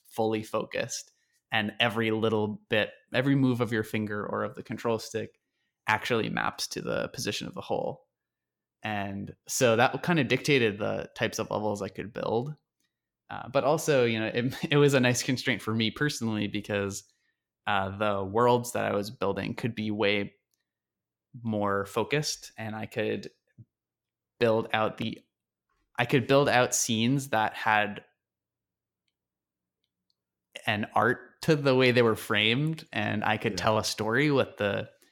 fully focused and every little bit, every move of your finger or of the control stick actually maps to the position of the hole and so that kind of dictated the types of levels i could build uh, but also you know it, it was a nice constraint for me personally because uh, the worlds that i was building could be way more focused and i could build out the i could build out scenes that had an art to the way they were framed and i could yeah. tell a story with the